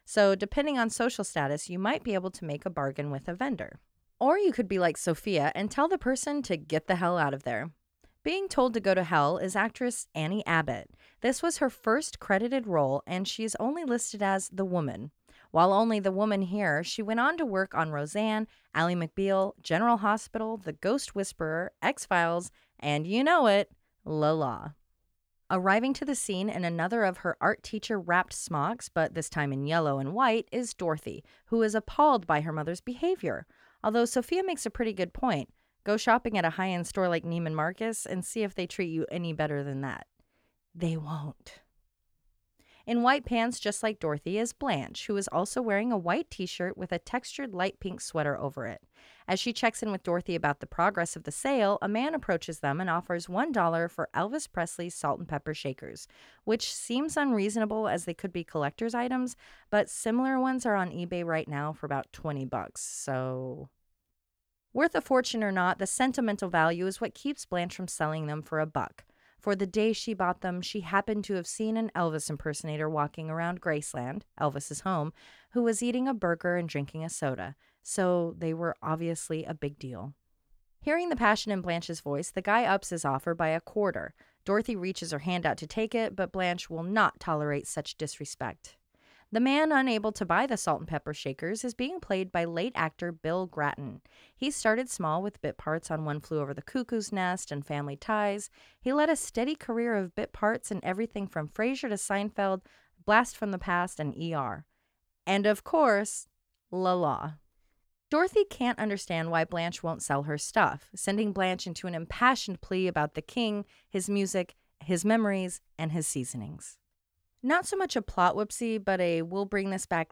So, depending on social status, you might be able to make a bargain with a vendor. Or you could be like Sophia and tell the person to get the hell out of there. Being told to go to hell is actress Annie Abbott. This was her first credited role, and she is only listed as the woman. While only the woman here, she went on to work on Roseanne, Allie McBeal, General Hospital, The Ghost Whisperer, X Files, and you know it, La La. Arriving to the scene in another of her art teacher wrapped smocks, but this time in yellow and white, is Dorothy, who is appalled by her mother's behavior. Although Sophia makes a pretty good point go shopping at a high end store like Neiman Marcus and see if they treat you any better than that. They won't in white pants just like Dorothy is Blanche who is also wearing a white t-shirt with a textured light pink sweater over it as she checks in with Dorothy about the progress of the sale a man approaches them and offers $1 for Elvis Presley's salt and pepper shakers which seems unreasonable as they could be collector's items but similar ones are on eBay right now for about 20 bucks so worth a fortune or not the sentimental value is what keeps Blanche from selling them for a buck for the day she bought them she happened to have seen an elvis impersonator walking around graceland elvis's home who was eating a burger and drinking a soda so they were obviously a big deal. hearing the passion in blanche's voice the guy ups his offer by a quarter dorothy reaches her hand out to take it but blanche will not tolerate such disrespect the man unable to buy the salt and pepper shakers is being played by late actor bill grattan he started small with bit parts on one flew over the cuckoo's nest and family ties he led a steady career of bit parts in everything from frasier to seinfeld blast from the past and er and of course la la. dorothy can't understand why blanche won't sell her stuff sending blanche into an impassioned plea about the king his music his memories and his seasonings not so much a plot whoopsie but a we'll bring this back